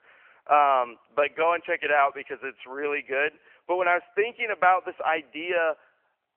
Um, but go and check it out because it's really good. But when I was thinking about this idea